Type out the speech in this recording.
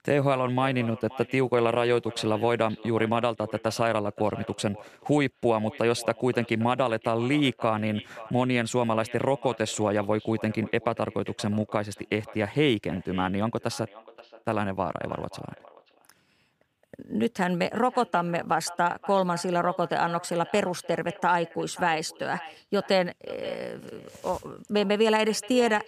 THL on maininnut, että tiukoilla rajoituksilla voidaan juuri madaltaa tätä sairaalakuormituksen huippua, mutta jos sitä kuitenkin madaletaan liikaa, niin monien suomalaisten rokotesuoja voi kuitenkin epätarkoituksen mukaisesti ehtiä heikentymään. Niin onko tässä tällainen vaara, ole sellainen. Nythän me rokotamme vasta kolmansilla rokoteannoksilla perustervettä aikuisväestöä, joten me emme vielä edes tiedä